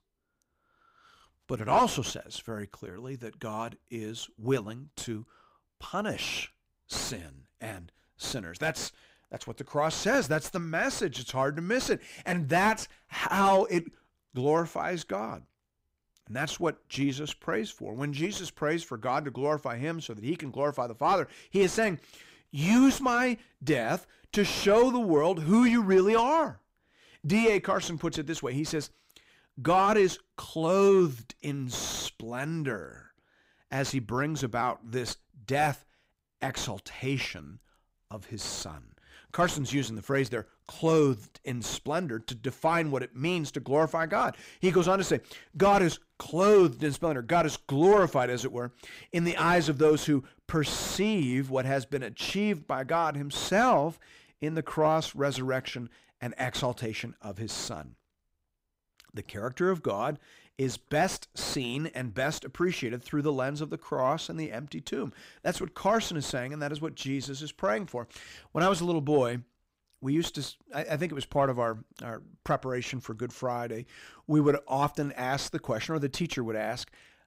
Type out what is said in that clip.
But it also says very clearly that God is willing to punish sin and sinners. That's, that's what the cross says. That's the message. It's hard to miss it. And that's how it Glorifies God. And that's what Jesus prays for. When Jesus prays for God to glorify him so that he can glorify the Father, he is saying, Use my death to show the world who you really are. D.A. Carson puts it this way He says, God is clothed in splendor as he brings about this death exaltation of his Son carson's using the phrase they're clothed in splendor to define what it means to glorify god he goes on to say god is clothed in splendor god is glorified as it were in the eyes of those who perceive what has been achieved by god himself in the cross resurrection and exaltation of his son the character of god is best seen and best appreciated through the lens of the cross and the empty tomb that's what carson is saying and that is what jesus is praying for. when i was a little boy we used to i think it was part of our our preparation for good friday we would often ask the question or the teacher would ask